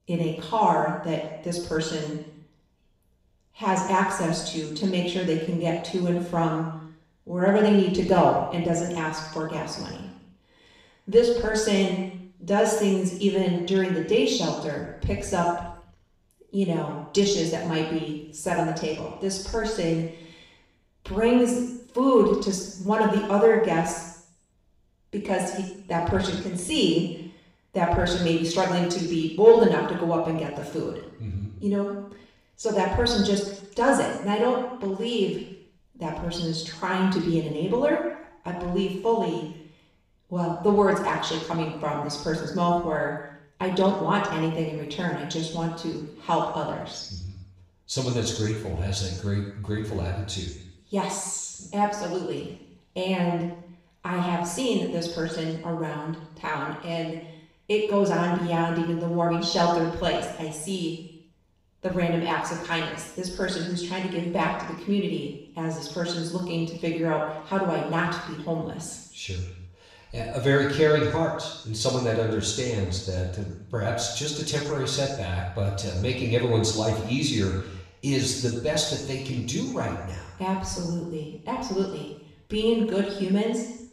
in a car that this person has access to to make sure they can get to and from wherever they need to go and doesn't ask for gas money this person does things even during the day shelter, picks up, you know, dishes that might be set on the table. This person brings food to one of the other guests because he that person can see that person may be struggling to be bold enough to go up and get the food. Mm-hmm. You know, so that person just does it. And I don't believe that person is trying to be an enabler. I believe fully. Well, the words actually coming from this person's mouth were, I don't want anything in return. I just want to help others. Mm-hmm. Someone that's grateful has that great, grateful attitude. Yes, absolutely. And I have seen this person around town, and it goes on beyond even the warming shelter place. I see the random acts of kindness. This person who's trying to give back to the community as this person's looking to figure out how do I not be homeless? Sure. A very caring heart and someone that understands that uh, perhaps just a temporary setback, but uh, making everyone's life easier is the best that they can do right now. Absolutely. Absolutely. Being good humans,